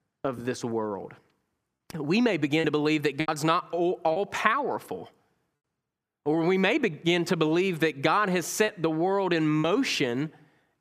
of this world we may begin to believe that god's not all powerful or we may begin to believe that god has set the world in motion